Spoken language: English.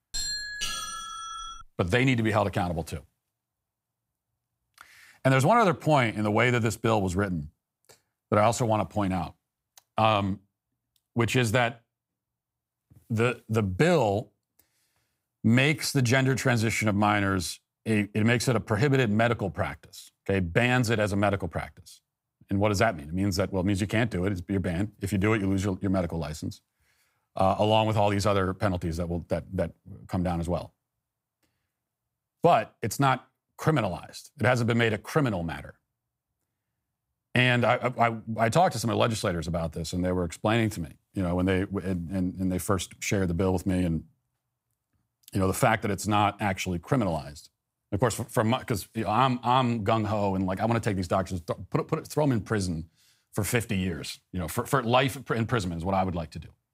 But they need to be held accountable too. And there's one other point in the way that this bill was written that I also want to point out, um, which is that the, the bill makes the gender transition of minors a, it makes it a prohibited medical practice. Okay, bans it as a medical practice. And what does that mean? It means that well, it means you can't do it. It's are banned. If you do it, you lose your, your medical license, uh, along with all these other penalties that will that that come down as well. But it's not. Criminalized. It hasn't been made a criminal matter, and I, I I talked to some of the legislators about this, and they were explaining to me, you know, when they and, and, and they first shared the bill with me, and you know, the fact that it's not actually criminalized. Of course, from because you know, I'm I'm gung ho and like I want to take these doctors, throw, put, put throw them in prison for fifty years, you know, for, for life imprisonment is what I would like to do.